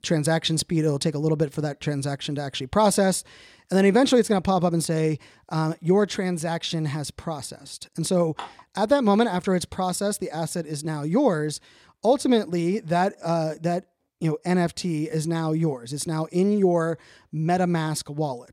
transaction speed it'll take a little bit for that transaction to actually process. And then eventually it's gonna pop up and say, uh, Your transaction has processed. And so at that moment, after it's processed, the asset is now yours. Ultimately, that, uh, that, you know, NFT is now yours. It's now in your MetaMask